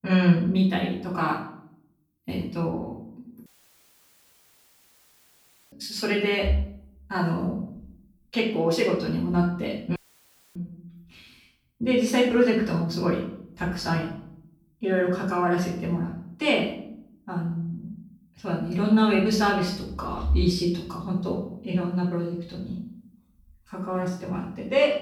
、うん、見たりとか、えー、と、そ,それであの結構お仕事にもなって。で、実際プロジェクトもすごいたくさんいろいろ関わらせてもらって、あの、そうだね、いろんなウェブサービスとか EC とか、本当いろんなプロジェクトに関わらせてもらって、で